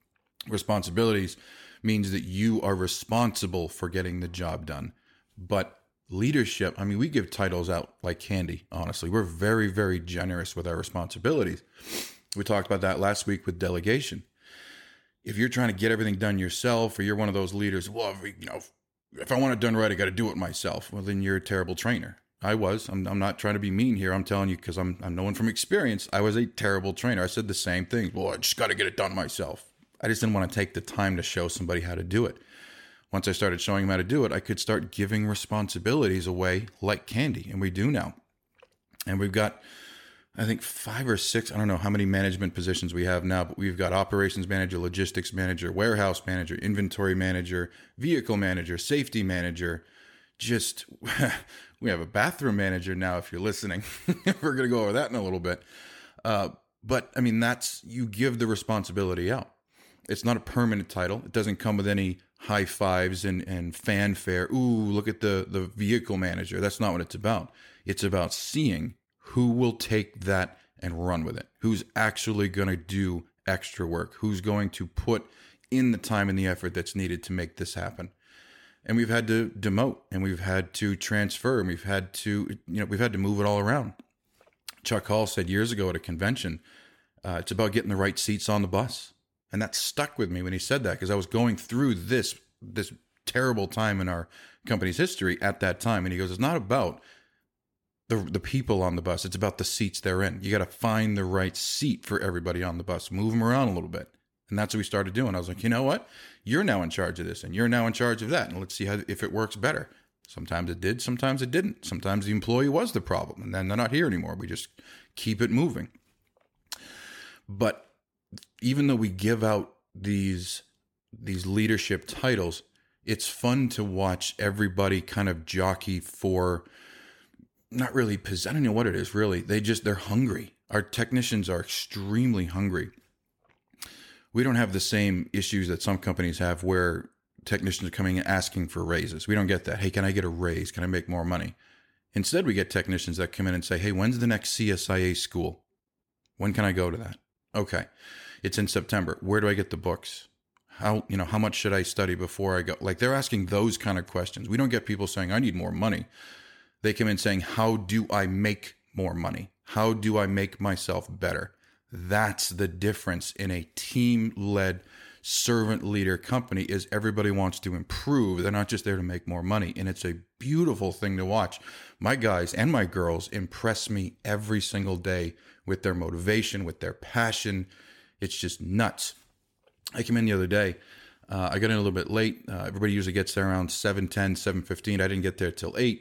Responsibilities means that you are responsible for getting the job done. But leadership—I mean, we give titles out like candy. Honestly, we're very, very generous with our responsibilities. We talked about that last week with delegation. If you're trying to get everything done yourself, or you're one of those leaders, well, if we, you know, if I want it done right, I got to do it myself. Well, then you're a terrible trainer. I was—I'm I'm not trying to be mean here. I'm telling you because I'm, I'm no one from experience. I was a terrible trainer. I said the same thing. Well, I just got to get it done myself. I just didn't want to take the time to show somebody how to do it. Once I started showing them how to do it, I could start giving responsibilities away like candy. And we do now. And we've got, I think, five or six I don't know how many management positions we have now, but we've got operations manager, logistics manager, warehouse manager, inventory manager, vehicle manager, safety manager. Just we have a bathroom manager now, if you're listening. We're going to go over that in a little bit. Uh, but I mean, that's you give the responsibility out it's not a permanent title it doesn't come with any high fives and, and fanfare ooh look at the the vehicle manager that's not what it's about it's about seeing who will take that and run with it who's actually going to do extra work who's going to put in the time and the effort that's needed to make this happen and we've had to demote and we've had to transfer and we've had to you know we've had to move it all around chuck hall said years ago at a convention uh, it's about getting the right seats on the bus and that stuck with me when he said that cuz i was going through this this terrible time in our company's history at that time and he goes it's not about the, the people on the bus it's about the seats they're in you got to find the right seat for everybody on the bus move them around a little bit and that's what we started doing i was like you know what you're now in charge of this and you're now in charge of that and let's see how if it works better sometimes it did sometimes it didn't sometimes the employee was the problem and then they're not here anymore we just keep it moving but even though we give out these these leadership titles it's fun to watch everybody kind of jockey for not really I don't know what it is really they just they're hungry our technicians are extremely hungry we don't have the same issues that some companies have where technicians are coming and asking for raises we don't get that hey can i get a raise can i make more money instead we get technicians that come in and say hey when's the next csia school when can i go to that okay it's in september where do i get the books how you know how much should i study before i go like they're asking those kind of questions we don't get people saying i need more money they come in saying how do i make more money how do i make myself better that's the difference in a team led servant leader company is everybody wants to improve they're not just there to make more money and it's a beautiful thing to watch my guys and my girls impress me every single day with their motivation with their passion it's just nuts. I came in the other day. Uh, I got in a little bit late. Uh, everybody usually gets there around 7, 10, 7, 15. I didn't get there till eight.